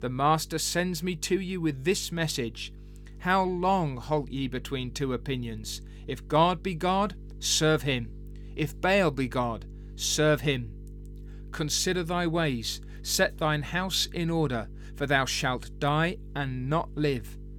the Master sends me to you with this message How long halt ye between two opinions? If God be God, serve him. If Baal be God, serve him. Consider thy ways, set thine house in order, for thou shalt die and not live.